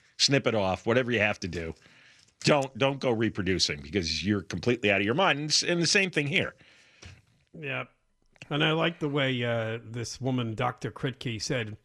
snip it off whatever you have to do don't don't go reproducing because you're completely out of your mind. and, and the same thing here yeah and i like the way uh this woman dr kritke said